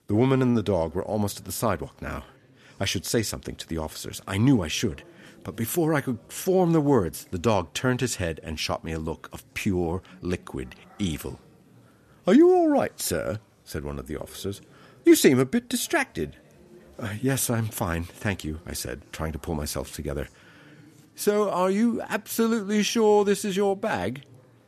The woman and the dog were almost at the sidewalk now. I should say something to the officers. I knew I should. But before I could form the words, the dog turned his head and shot me a look of pure liquid evil. Are you all right, sir? said one of the officers. You seem a bit distracted. Uh, yes, I am fine, thank you, I said, trying to pull myself together. So are you absolutely sure this is your bag?